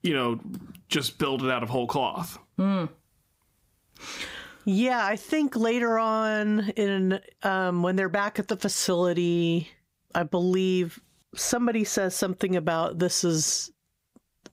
you know, just build it out of whole cloth? Mm. Yeah, I think later on in um, when they're back at the facility. I believe somebody says something about this is